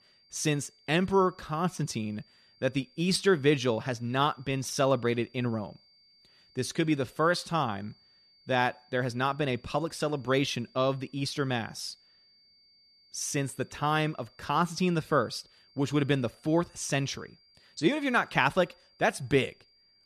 since Emperor Constantine that the Easter vigil has not been celebrated in Rome. This could be the first time that there has not been a public celebration of the Easter Mass since the time of Constantine the I, which would have been the fourth century. So, even if you're not Catholic, that's big,